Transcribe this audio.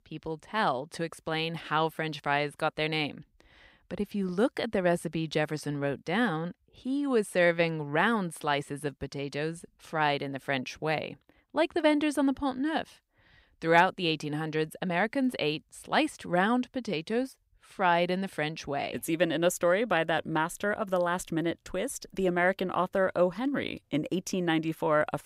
people tell to explain how french fries got their name. But if you look at the recipe Jefferson wrote down he was serving round slices of potatoes fried in the French way, like the vendors on the Pont Neuf. Throughout the eighteen hundreds Americans ate sliced round potatoes fried in the french way. It's even in a story by that master of the last minute twist, the American author O Henry. In 1894, a